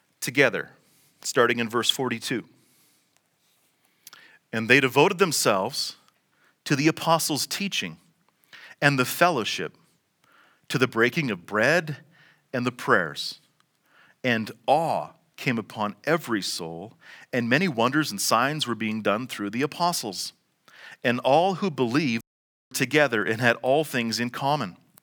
together, starting in verse 42. And they devoted themselves to the apostles' teaching and the fellowship, to the breaking of bread and the prayers. And awe came upon every soul, and many wonders and signs were being done through the apostles. And all who believed were together and had all things in common.